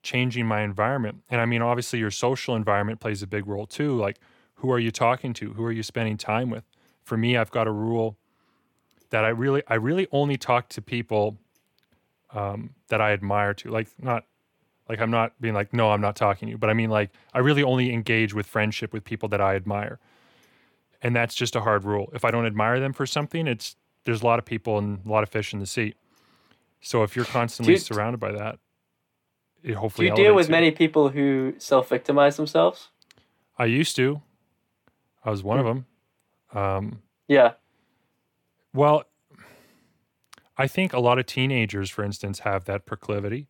changing my environment and i mean obviously your social environment plays a big role too like who are you talking to who are you spending time with for me i've got a rule that i really i really only talk to people um, that I admire to. Like, not like I'm not being like, no, I'm not talking to you. But I mean, like, I really only engage with friendship with people that I admire. And that's just a hard rule. If I don't admire them for something, it's there's a lot of people and a lot of fish in the sea. So if you're constantly you, surrounded by that, it hopefully Do you deal with you. many people who self victimize themselves? I used to. I was one hmm. of them. Um, yeah. Well, i think a lot of teenagers for instance have that proclivity